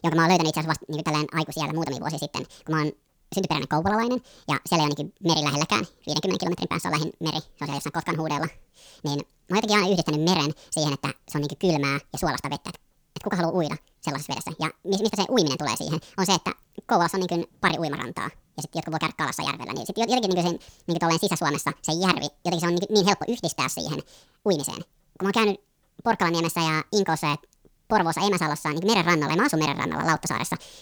jonka mä oon löytänyt itse asiassa vasta niinku tällainen aiku siellä muutamia vuosia sitten, kun mä oon syntyperäinen kouvolalainen, ja siellä ei ole niinku meri lähelläkään, 50 kilometrin päässä on lähin meri, se on siellä jossain Kotkan huudella, niin mä oon jotenkin aina yhdistänyt meren siihen, että se on niinku kylmää ja suolasta vettä, että et kuka haluaa uida sellaisessa vedessä. Ja mistä se uiminen tulee siihen, on se, että Kouvolassa on niin kuin pari uimarantaa, ja sitten jotkut voi käydä kalassa järvellä, niin sitten jotenkin niin kuin sen, niin kuin sisäsuomessa se järvi, jotenkin se on niin, niin helppo yhdistää siihen uimiseen. Kun mä oon käynyt Porkkalaniemessä ja Inkoossa ja Porvoossa, Emäsalossa, niin merenrannalla, ja mä asun merenrannalla Lauttasaaressa,